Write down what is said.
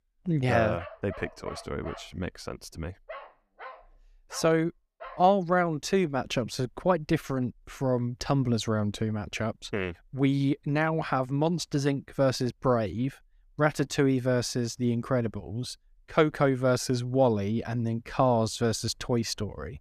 yeah, uh, they pick Toy Story, which makes sense to me. So. Our round two matchups are quite different from Tumblr's round two matchups. Hmm. We now have Monsters Inc. versus Brave, Ratatouille versus The Incredibles, Coco versus Wally, and then Cars versus Toy Story.